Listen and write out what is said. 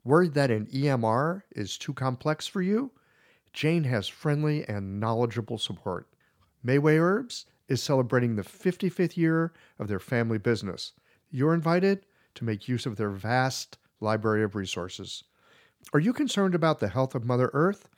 Worried that an EMR is too complex for you? Jane has friendly and knowledgeable support. Mayway Herbs is celebrating the 55th year of their family business. You're invited to make use of their vast library of resources. Are you concerned about the health of Mother Earth?